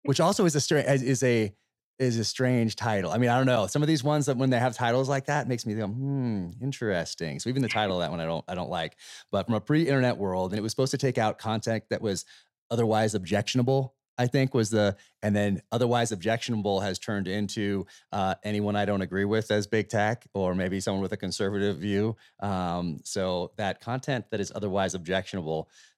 which also is a, stra- is a, is a strange title. I mean, I don't know some of these ones that when they have titles like that, it makes me go, "Hmm, interesting." So even the title of that one I don't I don't like. But from a pre-internet world, and it was supposed to take out content that was otherwise objectionable. I think was the, and then otherwise objectionable has turned into uh, anyone I don't agree with as big tech or maybe someone with a conservative view. Um, so that content that is otherwise objectionable